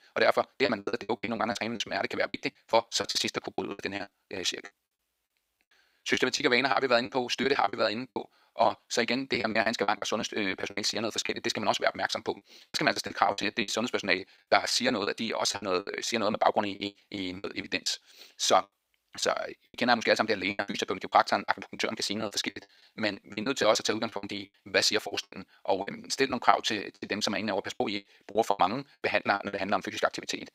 Og derfor, det at man ved, at det er okay nogle gange at træne en smerte, kan være vigtigt for så til sidst at kunne bryde ud af den her øh, cirkel. Systematik og vaner har vi været inde på. Styrte har vi været inde på. Og så igen, det her med, at han skal vandre sundhedspersonale, siger noget forskelligt. Det skal man også være opmærksom på. Der skal man altså stille krav til, at det sundhedspersonale, der siger noget, at de også har noget, siger noget med baggrund i, i, i noget evidens. Så, så vi kender måske alle sammen det, at lægen og fysioterapeuten, kiropraktoren, akupunktøren kan sige noget forskelligt. Men vi er nødt til også at tage udgangspunkt i, hvad siger forskningen, og øh, stille nogle krav til, til, dem, som er inde over. Pas på, I ikke bruger for mange behandlere, når det handler om fysisk aktivitet.